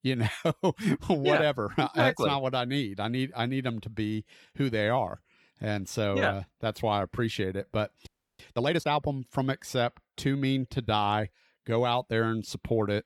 You know, whatever yeah, exactly. that's not what I need I need I need them to be who they are, and so yeah. uh, that's why I appreciate it. But the latest album from except Too Mean to Die, go out there and support it